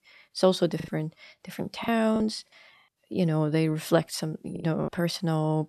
It's also different, different towns, you know, they reflect some, you know, personal